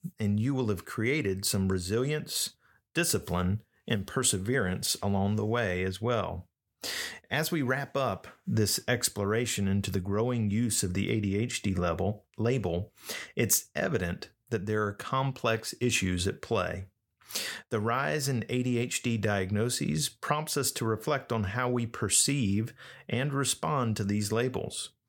and you will have created some resilience discipline and perseverance along the way as well. As we wrap up this exploration into the growing use of the ADHD level label, it's evident that there are complex issues at play. The rise in ADHD diagnoses prompts us to reflect on how we perceive and respond to these labels,